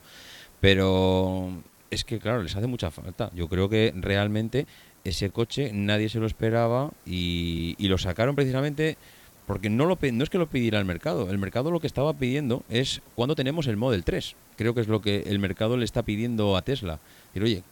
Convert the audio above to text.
Pero es que, claro, les hace mucha falta. Yo creo que realmente ese coche nadie se lo esperaba y, y lo sacaron precisamente porque no lo no es que lo pidiera el mercado. El mercado lo que estaba pidiendo es cuando tenemos el Model 3. Creo que es lo que el mercado le está pidiendo a Tesla. Dile, Oye.